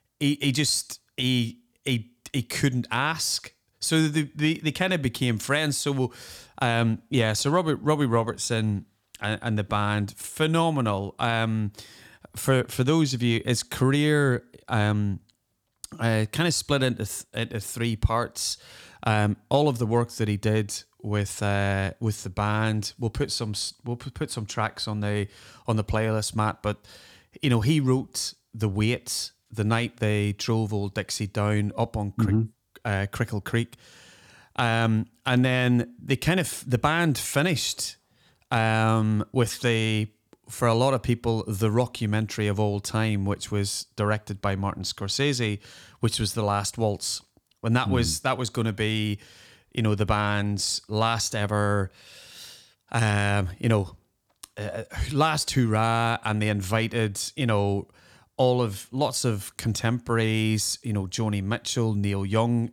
He, he just he he he couldn't ask. So they the, they kind of became friends. So, um, yeah. So Robbie Robbie Robertson and, and the band phenomenal. Um. For, for those of you, his career, um, uh, kind of split into th- into three parts. Um, all of the work that he did with uh, with the band, we'll put some we'll put some tracks on the on the playlist, Matt. But you know, he wrote the Wait, the night they drove old Dixie down up on mm-hmm. Cric- uh, Crickle Creek, um, and then they kind of the band finished um, with the. For a lot of people, the rockumentary of all time, which was directed by Martin Scorsese, which was the last waltz, And that hmm. was that was going to be, you know, the band's last ever, um, you know, uh, last hoorah, and they invited, you know, all of lots of contemporaries, you know, Joni Mitchell, Neil Young,